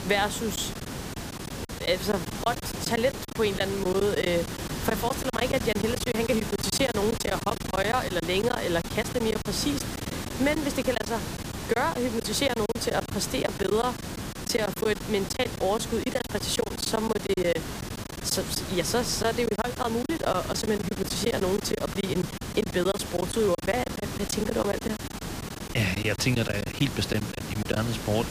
versus altså råt talent på en eller anden måde. For jeg forestiller mig ikke, at Jan Hellesø, han kan hypnotisere nogen til at hoppe højere eller længere, eller kaste mere præcist. Men hvis det kan lade sig gøre at hypnotisere nogen til at præstere bedre, til at få et mentalt overskud i deres præstation, så må det... Så, ja, så, så, er det jo i høj grad muligt at, at hypnotisere nogen til at blive en, en bedre sportsudøver. hvad, hvad, hvad tænker du om alt det her? Jeg tænker da helt bestemt, at i moderne sport